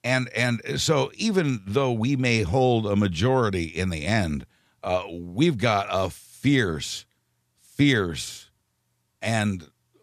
and and so even though we may hold a majority in the end, uh, we've got a fierce, fierce, and